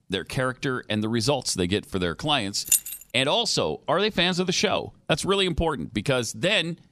their character and the results they get for their clients, and also, are they fans of the show? That's really important because then